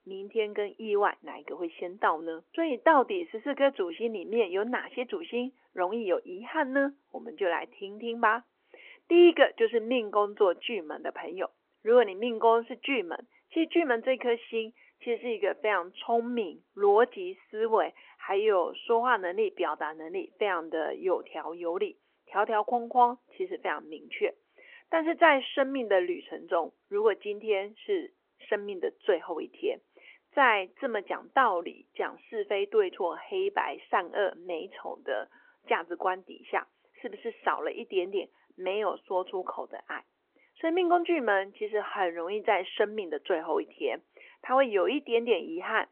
明天跟意外哪一个会先到呢？所以，到底十四颗主星里面有哪些主星容易有遗憾呢？我们就来听听吧。第一个就是命宫做巨门的朋友，如果你命宫是巨门。其实巨门这颗星，其实是一个非常聪明、逻辑思维，还有说话能力、表达能力，非常的有条有理，条条框框其实非常明确。但是在生命的旅程中，如果今天是生命的最后一天，在这么讲道理、讲是非对错、黑白善恶、美丑的价值观底下，是不是少了一点点没有说出口的爱？所以命宫巨门其实很容易在生命的最后一天，他会有一点点遗憾